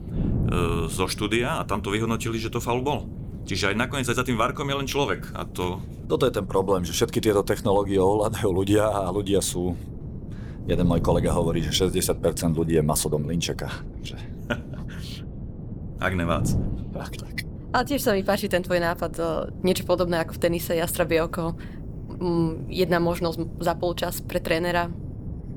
uh, zo štúdia a tam to vyhodnotili, že to faul bol. Čiže aj nakoniec za tým Varkom je len človek. A to... Toto je ten problém, že všetky tieto technológie ovládajú ľudia a ľudia sú... Jeden môj kolega hovorí, že 60% ľudí je masodom Linčeka. Takže... Ak nevác. Tak, tak. Ale tiež sa mi páči ten tvoj nápad, o, niečo podobné ako v tenise Jastra oko jedna možnosť za polčas pre trénera,